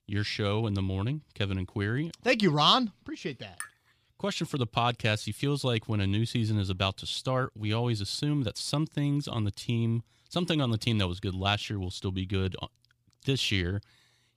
your show in the morning. Kevin and Query, thank you, Ron. Appreciate that. Question for the podcast: He feels like when a new season is about to start, we always assume that some things on the team, something on the team that was good last year, will still be good this year.